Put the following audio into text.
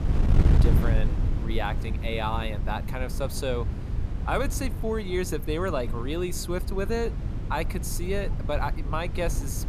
different reacting ai and that kind of stuff so i would say 4 years if they were like really swift with it I could see it, but I, my guess is